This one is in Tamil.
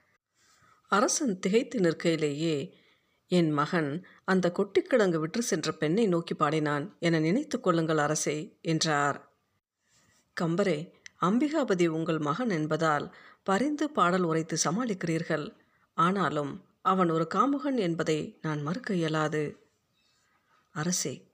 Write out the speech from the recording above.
அரசன் திகைத்து நிற்கையிலேயே என் மகன் அந்த கொட்டிக்கிழங்கு விற்று சென்ற பெண்ணை நோக்கி பாடினான் என நினைத்து கொள்ளுங்கள் அரசே என்றார் கம்பரே அம்பிகாபதி உங்கள் மகன் என்பதால் பரிந்து பாடல் உரைத்து சமாளிக்கிறீர்கள் ஆனாலும் அவன் ஒரு காமுகன் என்பதை நான் மறுக்க இயலாது அரசே